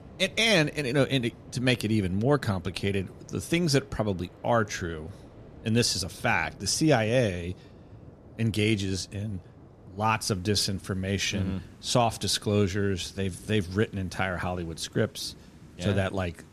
and, and and you know, and to make it even more complicated, the things that probably are true and this is a fact, the CIA engages in lots of disinformation, mm-hmm. soft disclosures. They've, they've written entire Hollywood scripts yeah. so that like